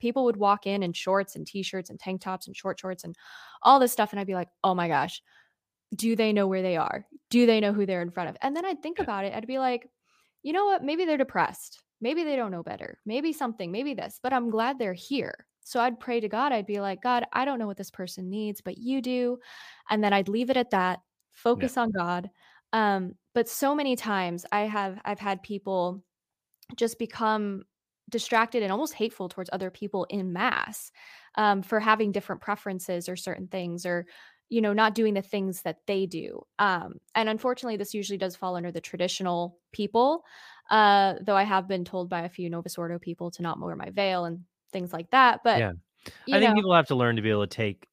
people would walk in in shorts and t-shirts and tank tops and short shorts and all this stuff and i'd be like oh my gosh do they know where they are do they know who they're in front of and then i'd think yeah. about it i'd be like you know what maybe they're depressed maybe they don't know better maybe something maybe this but i'm glad they're here so i'd pray to god i'd be like god i don't know what this person needs but you do and then i'd leave it at that focus yeah. on god um, but so many times i have i've had people just become distracted and almost hateful towards other people in mass um, for having different preferences or certain things or you know, not doing the things that they do, um, and unfortunately, this usually does fall under the traditional people. Uh, though I have been told by a few Novus Ordo people to not wear my veil and things like that. But yeah I think know. people have to learn to be able to take